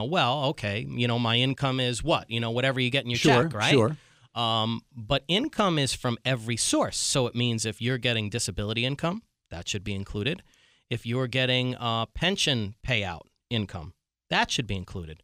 Well, okay, you know my income is what you know whatever you get in your sure, check, right? Sure. Sure. Um, but income is from every source. So it means if you're getting disability income, that should be included. If you're getting a uh, pension payout income, that should be included.